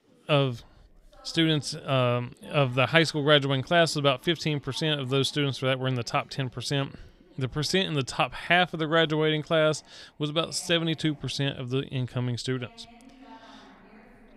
top 10% of Students um, of the high school graduating class is about 15% of those students for that were in the top 10%. The percent in the top half of the graduating class was about 72% of the incoming students.